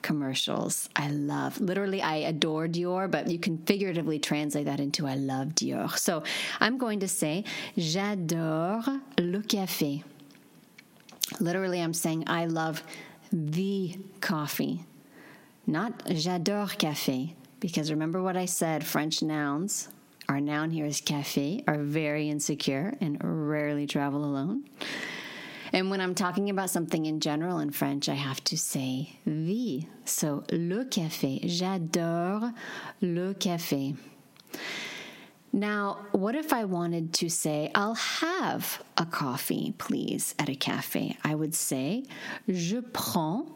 commercials. I love, literally, I adore Dior, but you can figuratively translate that into I love Dior. So I'm going to say, J'adore le café. Literally, I'm saying, I love the coffee, not j'adore café, because remember what I said, French nouns, our noun here is café, are very insecure and rarely travel alone. And when I'm talking about something in general in French, I have to say the. So, le café. J'adore le café. Now, what if I wanted to say, I'll have a coffee, please, at a café? I would say, Je prends